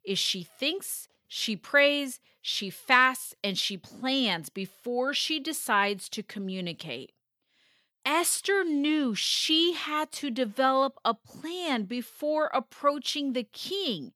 is she thinks, she prays, she fasts, and she plans before she decides to communicate. Esther knew she had to develop a plan before approaching the king